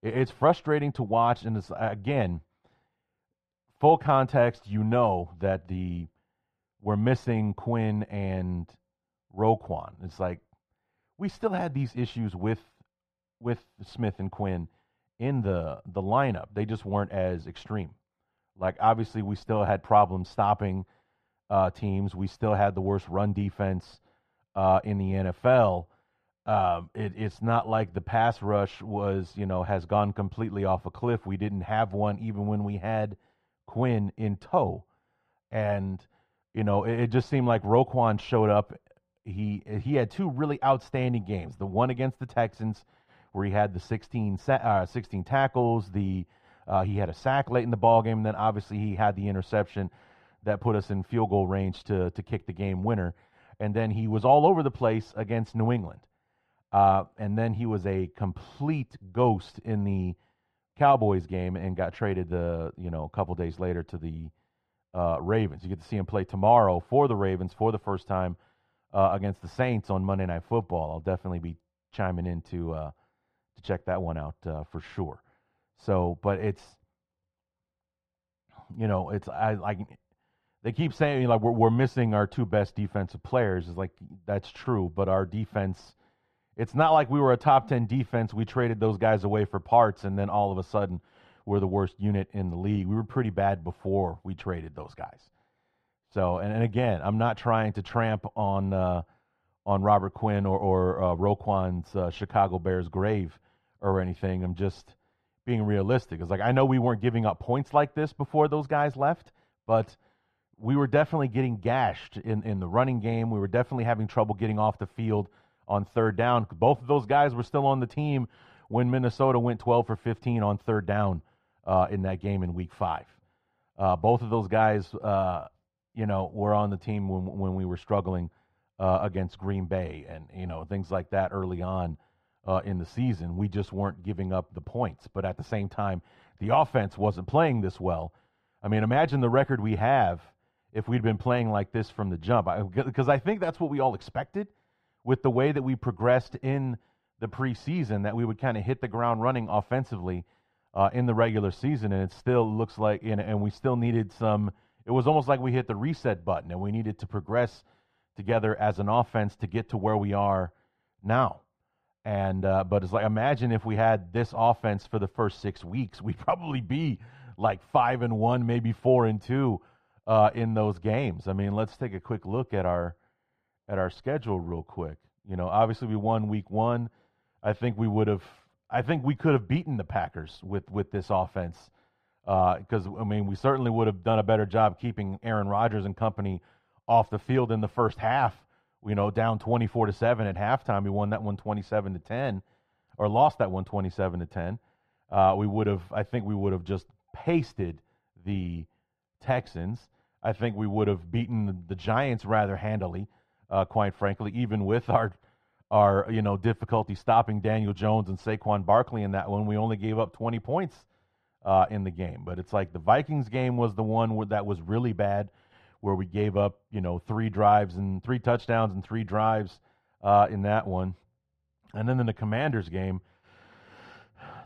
it's frustrating to watch and it's, again full context you know that the we're missing Quinn and Roquan. It's like we still had these issues with with Smith and Quinn in the the lineup. They just weren't as extreme. Like obviously, we still had problems stopping uh, teams. We still had the worst run defense uh, in the NFL. Um, it, it's not like the pass rush was you know has gone completely off a cliff. We didn't have one even when we had Quinn in tow and you know it just seemed like Roquan showed up he he had two really outstanding games the one against the Texans where he had the 16, uh, 16 tackles the uh, he had a sack late in the ball game and then obviously he had the interception that put us in field goal range to to kick the game winner and then he was all over the place against New England uh, and then he was a complete ghost in the Cowboys game and got traded the you know a couple days later to the uh, Ravens. You get to see him play tomorrow for the Ravens for the first time uh, against the Saints on Monday Night Football. I'll definitely be chiming in to, uh, to check that one out uh, for sure. So, but it's you know it's I like they keep saying you know, like we're we're missing our two best defensive players. Is like that's true, but our defense it's not like we were a top 10 defense we traded those guys away for parts and then all of a sudden we're the worst unit in the league we were pretty bad before we traded those guys so and, and again i'm not trying to tramp on uh, on robert quinn or, or uh, roquan's uh, chicago bear's grave or anything i'm just being realistic it's like i know we weren't giving up points like this before those guys left but we were definitely getting gashed in, in the running game we were definitely having trouble getting off the field on third down, both of those guys were still on the team when Minnesota went twelve for fifteen on third down uh, in that game in Week Five. Uh, both of those guys, uh, you know, were on the team when, when we were struggling uh, against Green Bay and you know things like that early on uh, in the season. We just weren't giving up the points, but at the same time, the offense wasn't playing this well. I mean, imagine the record we have if we'd been playing like this from the jump. Because I, I think that's what we all expected. With the way that we progressed in the preseason, that we would kind of hit the ground running offensively uh, in the regular season, and it still looks like, you know, and we still needed some. It was almost like we hit the reset button, and we needed to progress together as an offense to get to where we are now. And uh, but it's like, imagine if we had this offense for the first six weeks, we'd probably be like five and one, maybe four and two uh, in those games. I mean, let's take a quick look at our at our schedule real quick. You know, obviously we won week 1. I think we would have I think we could have beaten the Packers with with this offense uh, cuz I mean we certainly would have done a better job keeping Aaron Rodgers and company off the field in the first half. You know, down 24 to 7 at halftime. We won that one 27 to 10 or lost that one 27 to 10. we would have I think we would have just pasted the Texans. I think we would have beaten the Giants rather handily. Uh, quite frankly, even with our our, you know, difficulty stopping Daniel Jones and Saquon Barkley in that one, we only gave up twenty points uh, in the game. But it's like the Vikings game was the one where that was really bad where we gave up, you know, three drives and three touchdowns and three drives uh, in that one. And then in the commanders game,